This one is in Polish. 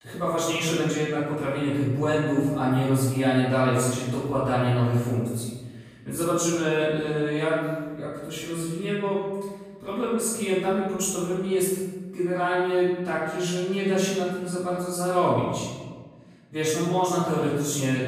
chyba ważniejsze będzie jednak poprawienie tych błędów, a nie rozwijanie dalej, w sensie dokładanie nowych funkcji. Więc zobaczymy, y, jak, jak to się rozwinie, bo problem z klientami pocztowymi jest generalnie taki, że nie da się na tym za bardzo zarobić. Wiesz, no można teoretycznie